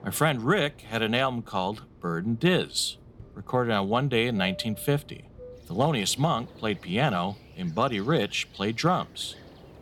My friend Rick had an album called Bird and Diz, recorded on one day in 1950. Thelonious Monk played piano, and Buddy Rich played drums.